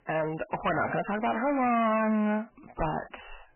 and we're not going to talk about her long but